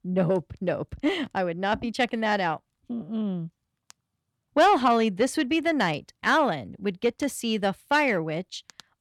nope, nope. I would not be checking that out. Mm -mm. Well, Holly, this would be the night Alan would get to see the fire witch